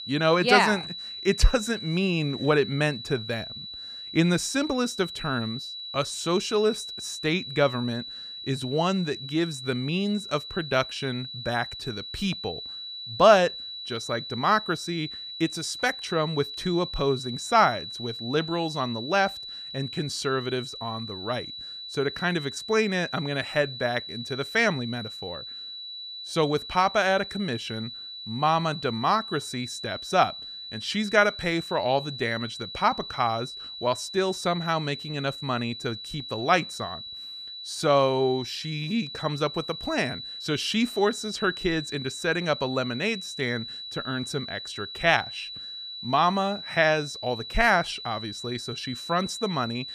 you know it yeah. doesn't it doesn't mean what it meant to them in the simplest of terms a socialist state government is one that gives the means of production back to the people but just like democracy it's a spectrum with two opposing sides with liberals on the left and conservatives on the right so, to kind of explain it, I'm gonna head back into the family metaphor. So, with Papa at a commission, Mama Democracy steps up, and she's gotta pay for all the damage that Papa caused while still somehow making enough money to keep the lights on. So, she comes up with a plan. So, she forces her kids into setting up a lemonade stand to earn some extra cash. Mama has all the cash, obviously, so she fronts the money,